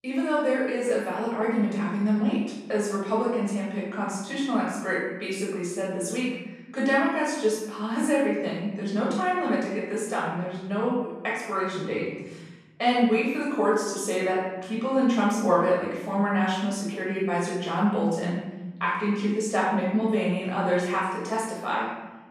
Even though there is a valid argument to having them wait. As Republicans' handpicked constitutional expert basically said this week, could Democrats just pause everything? There's no time limit to get this done, there's no expiration date, and wait for the courts to say that people in Trump's orbit, like former National Security Advisor John Bolton, Acting Chief of Staff Mick Mulvaney, and others, have to testify.